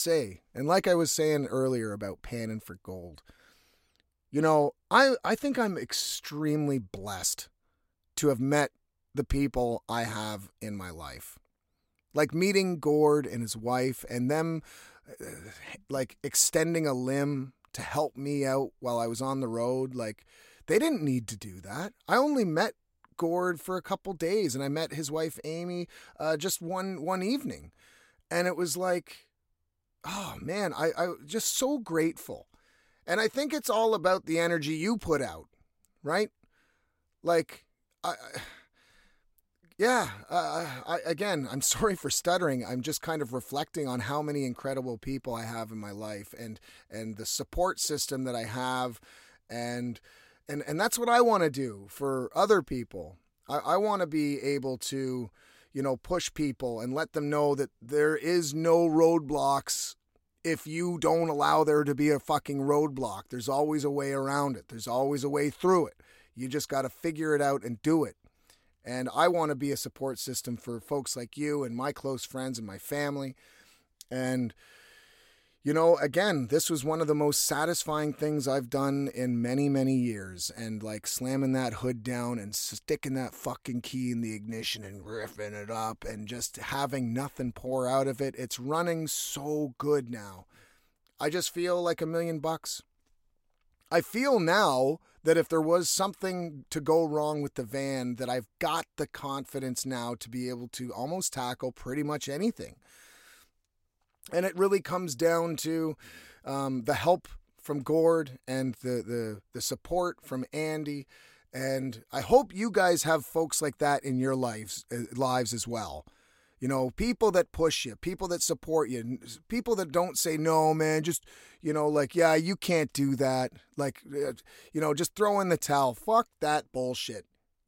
say and like I was saying earlier about panning for gold. You know, I I think I'm extremely blessed to have met the people I have in my life. Like meeting Gord and his wife and them like extending a limb to help me out while I was on the road like they didn't need to do that. I only met Gord for a couple days, and I met his wife Amy uh, just one, one evening, and it was like, oh man, I I just so grateful, and I think it's all about the energy you put out, right? Like, I, I yeah. Uh, I, again, I'm sorry for stuttering. I'm just kind of reflecting on how many incredible people I have in my life, and and the support system that I have, and. And, and that's what I want to do for other people. I, I want to be able to, you know, push people and let them know that there is no roadblocks if you don't allow there to be a fucking roadblock. There's always a way around it, there's always a way through it. You just got to figure it out and do it. And I want to be a support system for folks like you and my close friends and my family. And. You know, again, this was one of the most satisfying things I've done in many, many years. And like slamming that hood down and sticking that fucking key in the ignition and riffing it up and just having nothing pour out of it. It's running so good now. I just feel like a million bucks. I feel now that if there was something to go wrong with the van, that I've got the confidence now to be able to almost tackle pretty much anything. And it really comes down to um, the help from Gord and the, the, the support from Andy. And I hope you guys have folks like that in your lives, lives as well. You know, people that push you, people that support you, people that don't say no, man. Just, you know, like, yeah, you can't do that. Like, you know, just throw in the towel. Fuck that bullshit.